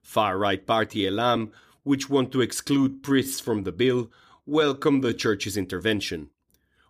Far right party Elam, which want to exclude priests from the bill, welcome the church's intervention.